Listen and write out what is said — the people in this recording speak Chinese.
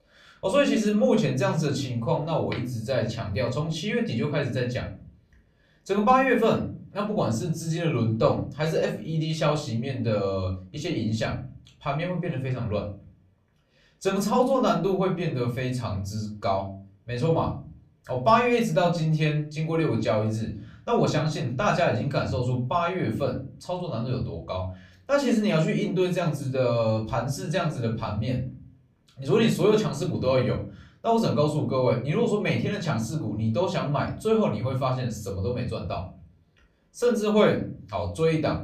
。哦，所以其实目前这样子的情况，那我一直在强调，从七月底就开始在讲，整个八月份，那不管是资金的轮动，还是 F E D 消息面的一些影响，盘面会变得非常乱，整个操作难度会变得非常之高，没错嘛？哦，八月一直到今天，经过六个交易日，那我相信大家已经感受出八月份操作难度有多高。那其实你要去应对这样子的盘势，这样子的盘面。你说你所有强势股都要有，那我只能告诉各位，你如果说每天的强势股你都想买，最后你会发现什么都没赚到，甚至会好追一档